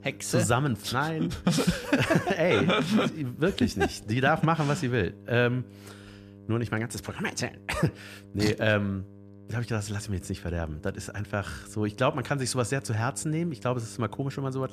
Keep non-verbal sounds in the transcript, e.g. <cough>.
Hexe Zusammen- Nein, <lacht> <lacht> ey, wirklich nicht. Die darf machen, was sie will. Ähm, nur nicht mein ganzes Programm erzählen. <laughs> nee, ähm, da hab ich habe ich das lass mich jetzt nicht verderben. Das ist einfach so, ich glaube, man kann sich sowas sehr zu Herzen nehmen. Ich glaube, es ist immer komisch, wenn man sowas